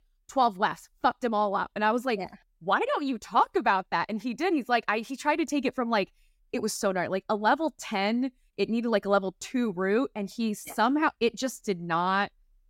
12 west fucked him all up and i was like yeah. why don't you talk about that and he did he's like i he tried to take it from like it was so dark like a level 10 it needed like a level two root and he somehow it just did not